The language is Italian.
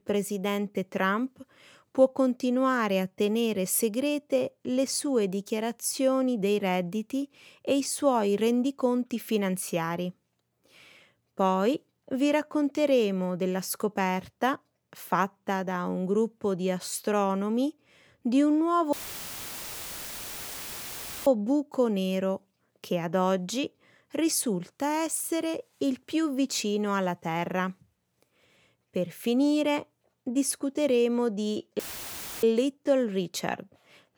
Presidente Trump può continuare a tenere segrete le sue dichiarazioni dei redditi e i suoi rendiconti finanziari. Poi vi racconteremo della scoperta, fatta da un gruppo di astronomi, di un nuovo buco nero che ad oggi risulta essere il più vicino alla Terra. Per finire discuteremo di Little Richard,